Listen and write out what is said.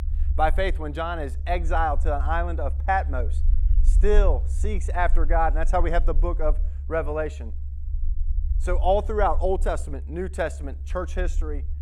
By faith, when John is exiled to an island of Patmos, still seeks after God, and that's how we have the book of Revelation. So, all throughout Old Testament, New Testament, church history,